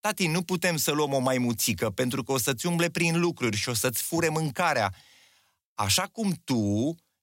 Tati, nu putem să luăm o mai maimuțică pentru că o să-ți umble prin lucruri și o să-ți fure mâncarea. Așa cum tu,